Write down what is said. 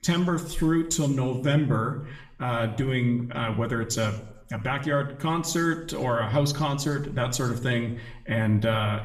through till november uh, doing uh, whether it's a, a backyard concert or a house concert that sort of thing and